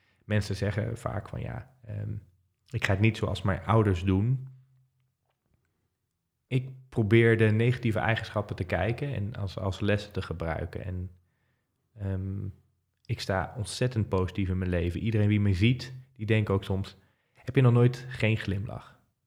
mensen zeggen vaak van ja, um, ik ga het niet zoals mijn ouders doen. Ik probeerde negatieve eigenschappen te kijken en als, als lessen te gebruiken. En... Um, ik sta ontzettend positief in mijn leven. Iedereen die me ziet, die denkt ook soms: heb je nog nooit geen glimlach?